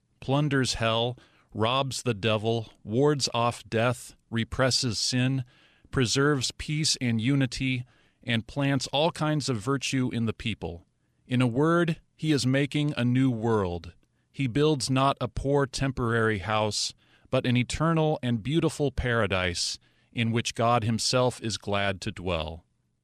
plunders hell, robs the devil, wards off death, represses sin. Preserves peace and unity, and plants all kinds of virtue in the people. In a word, he is making a new world. He builds not a poor temporary house, but an eternal and beautiful paradise in which God Himself is glad to dwell.